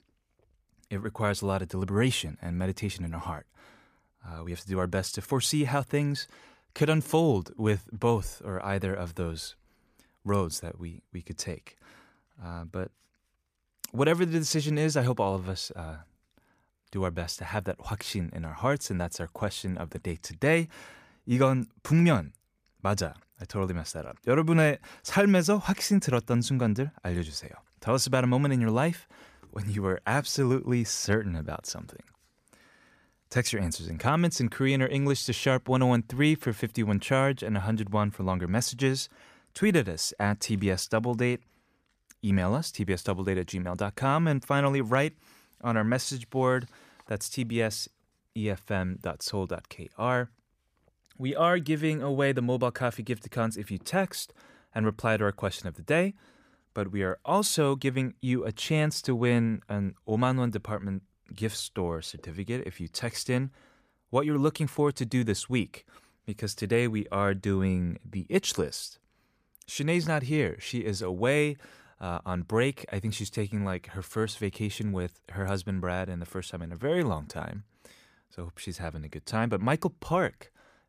It requires a lot of deliberation and meditation in our heart. Uh, we have to do our best to foresee how things could unfold with both or either of those roads that we, we could take. Uh, but Whatever the decision is, I hope all of us uh, do our best to have that 확신 in our hearts. And that's our question of the day today. 이건 풍면. 맞아. I totally messed that up. 여러분의 삶에서 확신 들었던 순간들 알려주세요. Tell us about a moment in your life when you were absolutely certain about something. Text your answers in comments in Korean or English to sharp1013 for 51 charge and 101 for longer messages. Tweet at us at tbsdoubledate. Email us, at gmail.com. And finally, write on our message board. That's tbsefm.soul.kr. We are giving away the mobile coffee gift accounts if you text and reply to our question of the day. But we are also giving you a chance to win an Omanwan Department gift store certificate if you text in what you're looking for to do this week. Because today we are doing the itch list. Sinead's not here, she is away. Uh, on break. I think she's taking like her first vacation with her husband Brad and the first time in a very long time. So I hope she's having a good time. But Michael Park